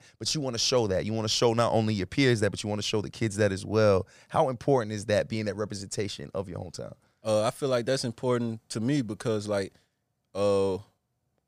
but you wanna show that. You wanna show not only your peers that, but you wanna show the kids that as well. How important is that being that representation of your hometown? Uh, I feel like that's important to me because, like, uh,